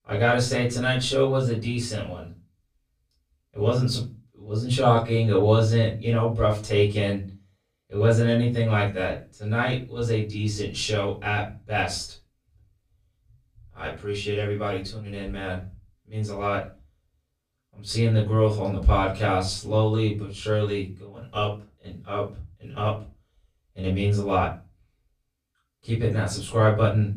I gotta say tonight's show was a decent one it wasn't it wasn't shocking it wasn't you know breathtaking taken it wasn't anything like that tonight was a decent show at best I appreciate everybody tuning in man Means a lot. I'm seeing the growth on the podcast slowly but surely going up and up and up. And it means a lot. Keep hitting that subscribe button